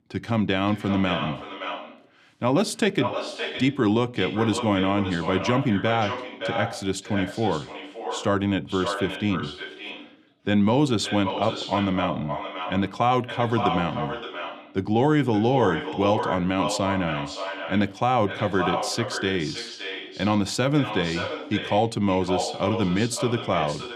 to come down from the mountain. Now, let's take a deeper look at what is going on here by jumping back to Exodus 24 starting at verse 15 then Moses went up on the mountain and the cloud covered the mountain the glory of the Lord dwelt on mount Sinai and the cloud covered it 6 days and on the 7th day he called to Moses out of the midst of the cloud